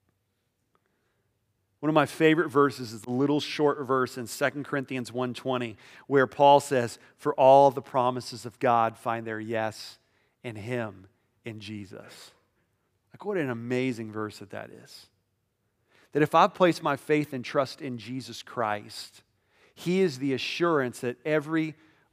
One of my favorite verses is a little short verse in 2 Corinthians 1.20 where Paul says, for all the promises of God find their yes in him, in Jesus. Like, what an amazing verse that that is. That if I place my faith and trust in Jesus Christ, he is the assurance that every